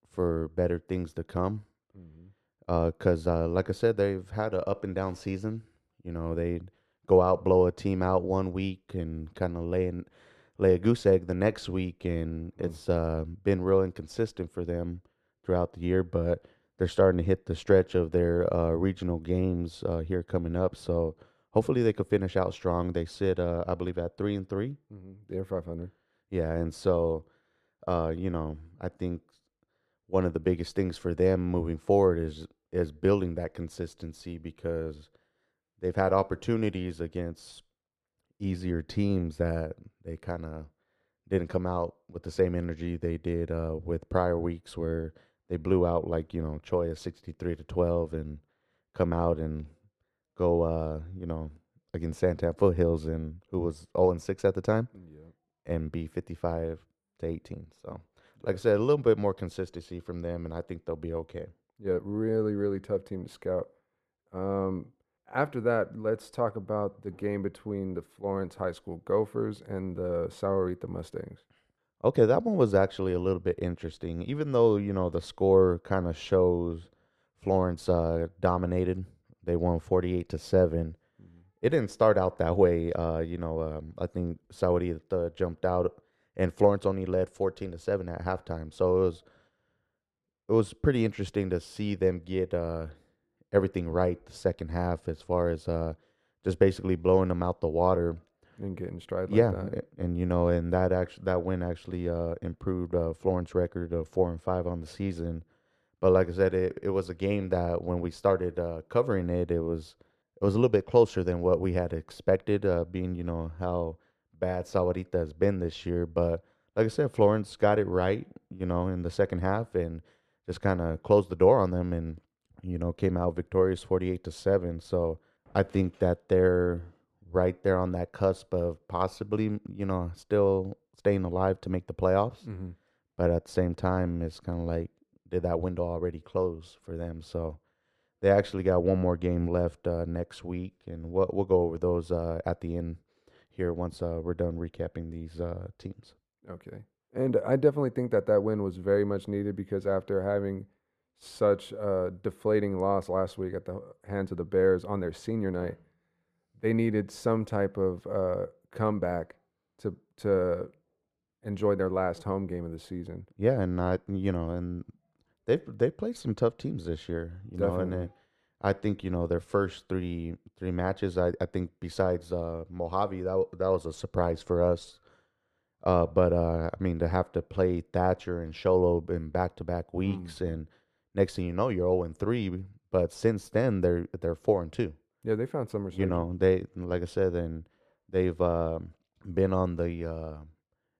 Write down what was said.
for better things to come, because mm-hmm. uh, uh, like I said, they've had a up and down season. You know, they go out blow a team out one week and kind of lay in, lay a goose egg the next week, and mm-hmm. it's uh, been real inconsistent for them throughout the year. But they're starting to hit the stretch of their uh, regional games uh, here coming up, so hopefully they could finish out strong. They sit, uh, I believe, at three and three. Mm-hmm. They're five hundred. Yeah, and so. Uh, you know, I think one of the biggest things for them moving forward is, is building that consistency because they've had opportunities against easier teams that they kind of didn't come out with the same energy they did uh, with prior weeks where they blew out like you know Choya sixty three to twelve and come out and go uh you know against Santa Foothills and who was all in six at the time and yeah. be fifty five. To 18. So, like yeah. I said, a little bit more consistency from them, and I think they'll be okay. Yeah, really, really tough team to scout. Um, after that, let's talk about the game between the Florence High School Gophers and the Saurita Mustangs. Okay, that one was actually a little bit interesting. Even though, you know, the score kind of shows Florence uh, dominated, they won 48 to 7. Mm-hmm. It didn't start out that way. Uh, you know, um, I think Saurita uh, jumped out. And Florence only led fourteen to seven at halftime. So it was it was pretty interesting to see them get uh, everything right the second half as far as uh, just basically blowing them out the water. And getting stride like yeah. that. And you know, and that actually that win actually uh, improved uh, Florence record of four and five on the season. But like I said, it it was a game that when we started uh, covering it, it was it was a little bit closer than what we had expected, uh, being, you know, how bad sauerita has been this year but like i said florence got it right you know in the second half and just kind of closed the door on them and you know came out victorious 48 to 7 so i think that they're right there on that cusp of possibly you know still staying alive to make the playoffs mm-hmm. but at the same time it's kind of like did that window already close for them so they actually got one more game left uh next week and what we'll go over those uh at the end here once uh, we're done recapping these uh teams. Okay, and I definitely think that that win was very much needed because after having such a deflating loss last week at the hands of the Bears on their senior night, they needed some type of uh comeback to to enjoy their last home game of the season. Yeah, and not you know, and they've they played some tough teams this year, you definitely. know, and. They, I think you know their first three three matches. I, I think besides uh, Mojave, that w- that was a surprise for us. Uh, but uh, I mean to have to play Thatcher and Sholo in back to back weeks, mm-hmm. and next thing you know, you're zero and three. But since then, they're they're four and two. Yeah, they found some. Research. You know, they like I said, and they've uh, been on the uh,